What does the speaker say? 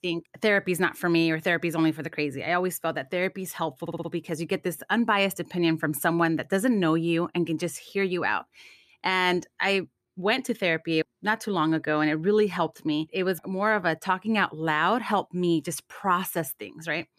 therapy is not for me or therapy is only for the crazy. I always felt that therapy is helpful because you get this unbiased opinion from someone that doesn't know you and can just hear you out. And I went to therapy not too long ago and it really helped me. It was more of a talking out loud helped me just process things, right?